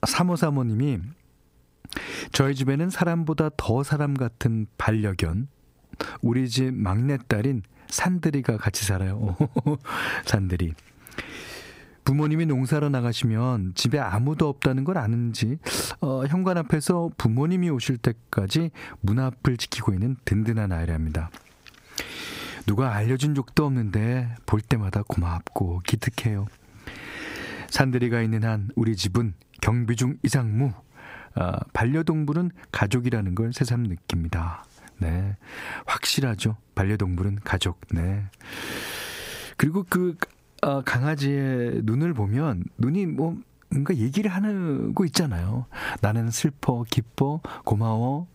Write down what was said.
삼호사모님이 저희 집에는 사람보다 더 사람 같은 반려견 우리 집 막내딸인 산들이가 같이 살아요. 산들이 부모님이 농사로 나가시면 집에 아무도 없다는 걸 아는지 어, 현관 앞에서 부모님이 오실 때까지 문 앞을 지키고 있는 든든한 아이랍니다. 누가 알려준 적도 없는데 볼 때마다 고맙고 기특해요. 산들이가 있는 한 우리 집은 경비 중 이상무 어, 반려동물은 가족이라는 걸 새삼 느낍니다. 네 확실하죠. 반려동물은 가족 네 그리고 그 아, 강아지의 눈을 보면, 눈이 뭐 뭔가 얘기를 하는 거 있잖아요. 나는 슬퍼, 기뻐, 고마워,